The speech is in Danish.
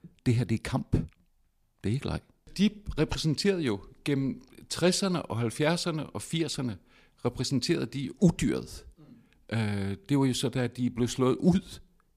Det her det er kamp. Det er ikke leg. De repræsenterede jo gennem 60'erne og 70'erne og 80'erne repræsenterede de uddyret. Det var jo så, da de blev slået ud